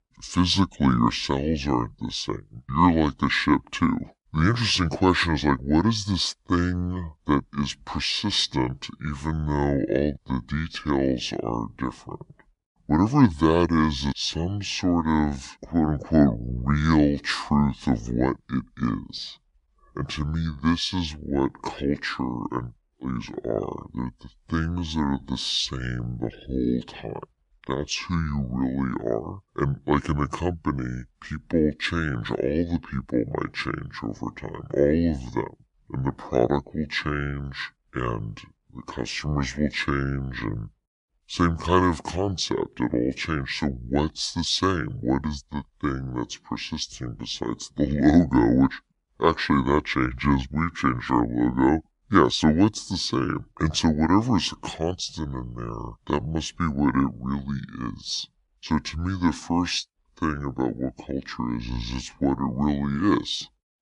Physically, your cells aren't the same. You're like the ship, too. The interesting question is like, what is this thing that is persistent, even though all the details are different? Whatever that is, it's some sort of quote unquote real truth of what it is. And to me, this is what culture and values are. They're the things that are the same the whole time. That's who you really are. And like in a company, people change. All the people might change over time, all of them. And the product will change and the customers will change. And same kind of concept. It all changed. So what's the same? What is the thing that's persisting besides the logo, which actually that changes? We've changed our logo. Yeah. So what's the same? And so whatever is a constant in there, that must be what it really is. So to me, the first thing about what culture is, is it's what it really is.